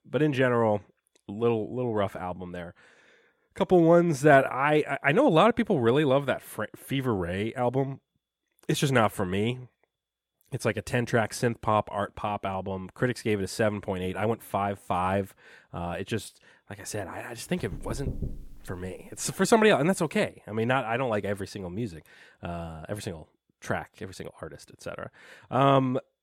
but in general, little little rough album there. A couple ones that I I know a lot of people really love that Fra- Fever Ray album. It's just not for me. It's like a ten track synth pop art pop album. Critics gave it a seven point eight. I went five five. Uh, it just like I said, I, I just think it wasn't for me. It's for somebody else and that's okay. I mean not I don't like every single music uh every single track, every single artist, etc. Um